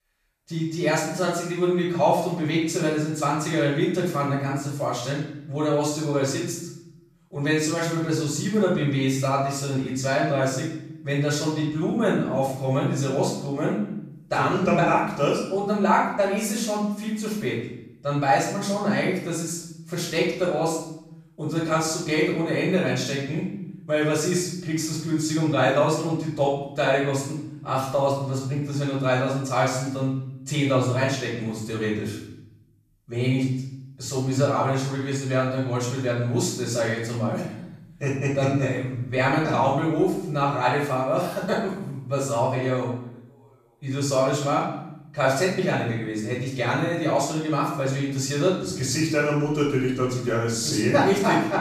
Die, die ersten 20, die wurden gekauft, um bewegt zu werden, das sind 20 er im Winter gefahren. Da kannst du dir vorstellen, wo der Rost überall sitzt. Und wenn zum Beispiel bei so 7er BMW da hatte ich so den E32, wenn da schon die Blumen aufkommen, diese Rostblumen, dann. So, und ma- Lack das? Und am Lack, dann ist es schon viel zu spät. Dann weiß man schon eigentlich, das ist versteckter Rost und da kannst du Geld ohne Ende reinstecken, weil was ist, kriegst du es günstig um 3000 und die Top-Teile kosten 8000. Was bringt das, wenn du 3000 zahlst und dann. 10.000 reinstecken muss, theoretisch. Wenn ich nicht so miserabel in der Schule gewesen wäre und dann Goldschmidt werden musste, sage ich jetzt einmal, dann wäre mein Traumberuf nach Radefahrer, was auch eher idiosaurisch war, Kfz-Mechaniker gewesen. Hätte ich gerne die Ausbildung gemacht, weil es mich interessiert hat. Das Gesicht deiner Mutter, die dich dazu gerne sehen. Richtig.